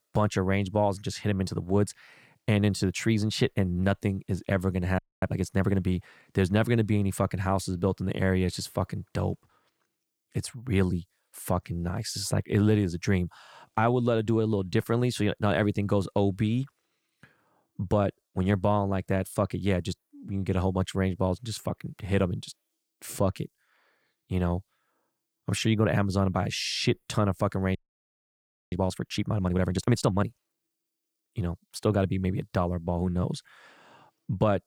bunch of range balls and just hit them into the woods and into the trees and shit and nothing is ever going to happen. Like it's never going to be, there's never going to be any fucking houses built in the area. It's just fucking dope. It's really fucking nice. It's like, it literally is a dream. I would let it do it a little differently so not everything goes OB but when you're balling like that fuck it yeah just you can get a whole bunch of range balls and just fucking hit them and just fuck it you know i'm sure you go to amazon and buy a shit ton of fucking range balls for a cheap amount of money whatever and just i mean it's still money you know still got to be maybe a dollar ball who knows but